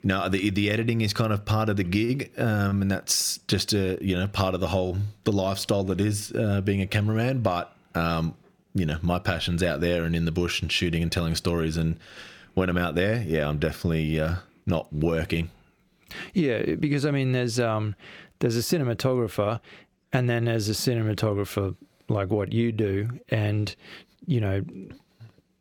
you know the the editing is kind of part of the gig, um, and that's just a you know part of the whole the lifestyle that is uh, being a cameraman. But um, you know, my passion's out there and in the bush and shooting and telling stories. And when I'm out there, yeah, I'm definitely uh, not working. Yeah, because I mean, there's um, there's a cinematographer, and then there's a cinematographer like what you do, and you know.